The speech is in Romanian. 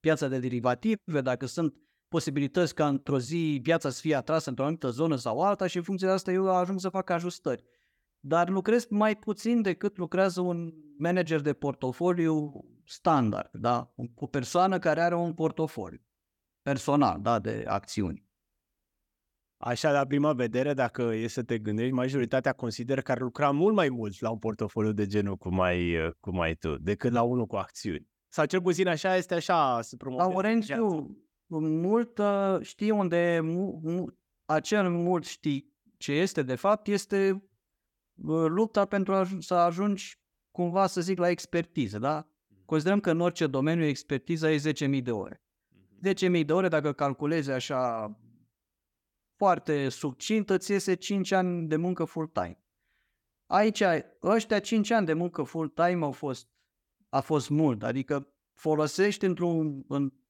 piața de derivative, dacă sunt posibilități ca într-o zi piața să fie atrasă într-o anumită zonă sau alta și în funcție de asta eu ajung să fac ajustări. Dar lucrez mai puțin decât lucrează un manager de portofoliu standard, da? o persoană care are un portofoliu personal da? de acțiuni. Așa, la prima vedere, dacă e să te gândești, majoritatea consideră că ar lucra mult mai mult la un portofoliu de genul cum ai, cum ai tu, decât la unul cu acțiuni. Sau cel puțin așa, este așa să la o o rendiu, mult La unde acel mult știi ce este, de fapt, este lupta pentru a, să ajungi, cumva să zic, la expertiză. da. Considerăm că în orice domeniu, expertiza e 10.000 de ore. 10.000 de ore, dacă calculezi așa foarte succintă, ți iese 5 ani de muncă full-time. Aici, ăștia 5 ani de muncă full-time au fost, a fost mult, adică folosești în,